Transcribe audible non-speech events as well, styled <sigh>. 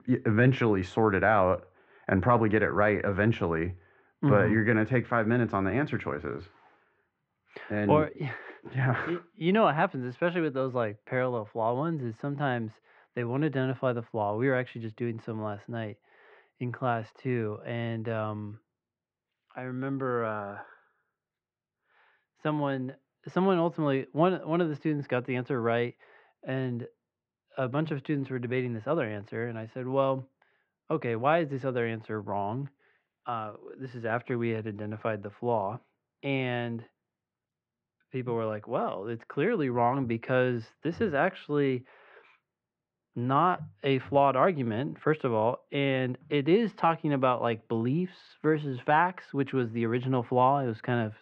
eventually sort it out and probably get it right eventually but mm-hmm. you're going to take five minutes on the answer choices, and or yeah, <laughs> you know what happens, especially with those like parallel flaw ones. Is sometimes they won't identify the flaw. We were actually just doing some last night in class too, and um, I remember uh, someone, someone ultimately one one of the students got the answer right, and a bunch of students were debating this other answer. And I said, "Well, okay, why is this other answer wrong?" Uh, this is after we had identified the flaw, and people were like, Well, it's clearly wrong because this is actually not a flawed argument, first of all. And it is talking about like beliefs versus facts, which was the original flaw. It was kind of